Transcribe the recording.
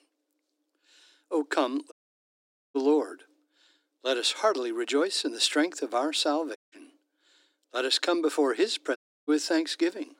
O come, let the Lord. Let us heartily rejoice in the strength of our salvation. Let us come before His presence with thanksgiving,